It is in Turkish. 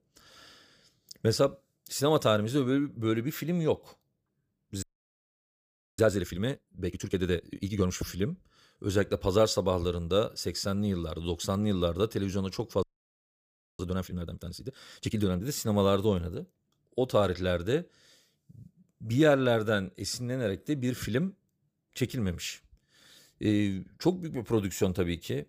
Mesela sinema tarihimizde böyle, bir film yok. Zelzele filmi belki Türkiye'de de ilgi görmüş bir film. Özellikle pazar sabahlarında 80'li yıllarda 90'lı yıllarda televizyonda çok fazla dönen filmlerden bir tanesiydi. Çekildi dönemde de sinemalarda oynadı. O tarihlerde ...bir yerlerden esinlenerek de... ...bir film çekilmemiş. Ee, çok büyük bir prodüksiyon... ...tabii ki.